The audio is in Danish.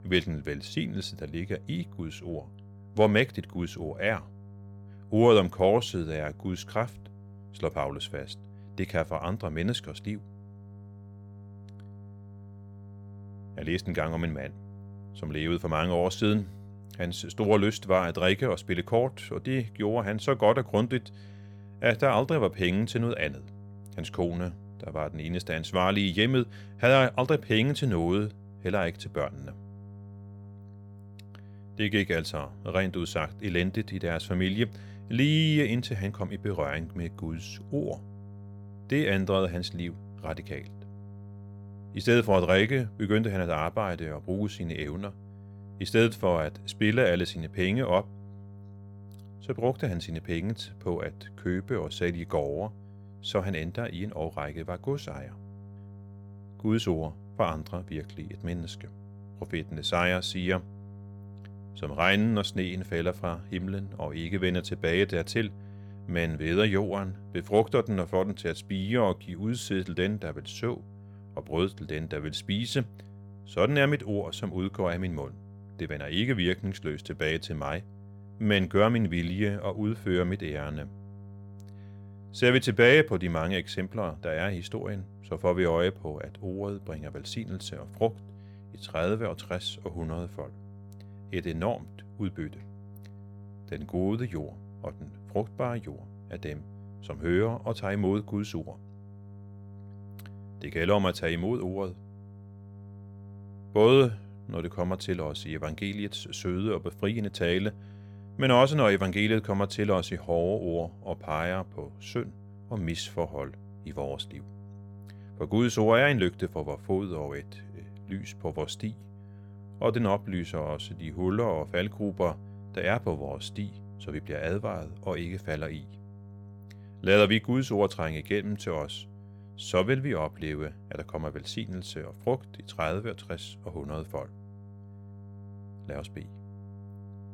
hvilken velsignelse der ligger i Guds ord, hvor mægtigt Guds ord er. Ordet om korset er Guds kraft, slår Paulus fast. Det kan for andre menneskers liv. Jeg læste en gang om en mand, som levede for mange år siden. Hans store lyst var at drikke og spille kort, og det gjorde han så godt og grundigt, at der aldrig var penge til noget andet. Hans kone, der var den eneste ansvarlige i hjemmet, havde aldrig penge til noget, heller ikke til børnene. Det gik altså rent udsagt elendigt i deres familie, lige indtil han kom i berøring med Guds ord. Det ændrede hans liv radikalt. I stedet for at drikke, begyndte han at arbejde og bruge sine evner. I stedet for at spille alle sine penge op, så brugte han sine penge på at købe og sælge gårde, så han endte i en årrække var godsejer. Guds ord for andre virkelig et menneske. Profeten Esajas siger, Som regnen og sneen falder fra himlen og ikke vender tilbage dertil, men vedder jorden, befrugter den og får den til at spire og give til den, der vil så, og brød til den, der vil spise. Sådan er mit ord, som udgår af min mund. Det vender ikke virkningsløst tilbage til mig, men gør min vilje og udfører mit ærende. Ser vi tilbage på de mange eksempler, der er i historien, så får vi øje på, at ordet bringer velsignelse og frugt i 30 og 60 og 100 folk. Et enormt udbytte. Den gode jord og den frugtbare jord er dem, som hører og tager imod Guds ord det gælder om at tage imod ordet. Både når det kommer til os i evangeliets søde og befriende tale, men også når evangeliet kommer til os i hårde ord og peger på synd og misforhold i vores liv. For Guds ord er en lygte for vores fod og et øh, lys på vores sti, og den oplyser også de huller og faldgrupper, der er på vores sti, så vi bliver advaret og ikke falder i. Lader vi Guds ord trænge igennem til os så vil vi opleve, at der kommer velsignelse og frugt i 30, og 60 og 100 folk. Lad os bede.